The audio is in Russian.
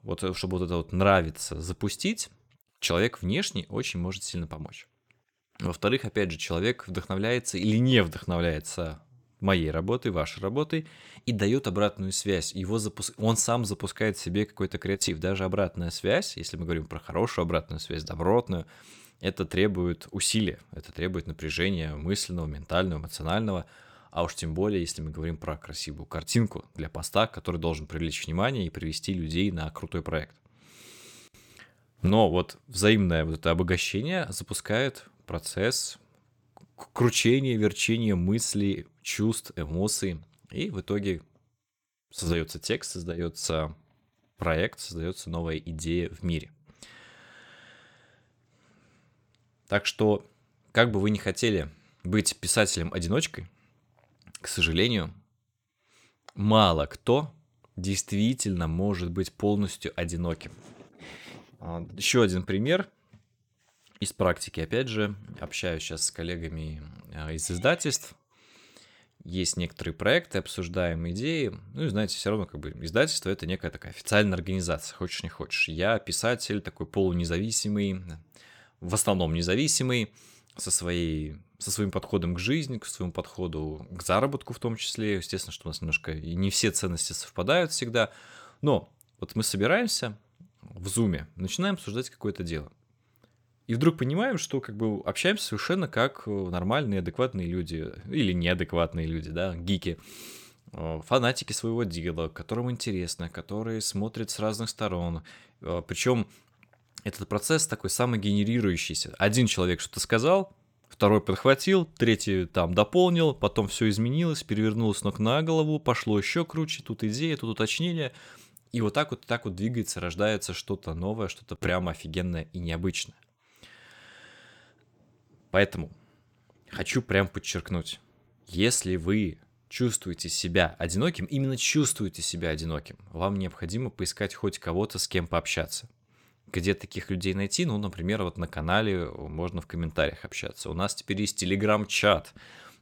вот чтобы вот это вот нравится запустить, человек внешний очень может сильно помочь. Во-вторых, опять же, человек вдохновляется или не вдохновляется моей работой, вашей работой и дает обратную связь. Его запуск... Он сам запускает себе какой-то креатив. Даже обратная связь, если мы говорим про хорошую обратную связь, добротную, это требует усилия, это требует напряжения мысленного, ментального, эмоционального а уж тем более, если мы говорим про красивую картинку для поста, который должен привлечь внимание и привести людей на крутой проект. Но вот взаимное вот это обогащение запускает процесс кручения, верчения мыслей, чувств, эмоций, и в итоге создается текст, создается проект, создается новая идея в мире. Так что, как бы вы не хотели быть писателем-одиночкой, к сожалению, мало кто действительно может быть полностью одиноким. Еще один пример из практики. Опять же, общаюсь сейчас с коллегами из издательств. Есть некоторые проекты, обсуждаем идеи. Ну и знаете, все равно как бы издательство это некая такая официальная организация. Хочешь не хочешь. Я писатель такой полунезависимый, в основном независимый со, своей, со своим подходом к жизни, к своему подходу к заработку в том числе. Естественно, что у нас немножко и не все ценности совпадают всегда. Но вот мы собираемся в зуме, начинаем обсуждать какое-то дело. И вдруг понимаем, что как бы общаемся совершенно как нормальные, адекватные люди или неадекватные люди, да, гики, фанатики своего дела, которым интересно, которые смотрят с разных сторон. Причем этот процесс такой самогенерирующийся. Один человек что-то сказал, второй подхватил, третий там дополнил, потом все изменилось, перевернулось ног на голову, пошло еще круче, тут идея, тут уточнение. И вот так вот, так вот двигается, рождается что-то новое, что-то прямо офигенное и необычное. Поэтому хочу прям подчеркнуть, если вы чувствуете себя одиноким, именно чувствуете себя одиноким, вам необходимо поискать хоть кого-то, с кем пообщаться. Где таких людей найти? Ну, например, вот на канале можно в комментариях общаться. У нас теперь есть телеграм-чат,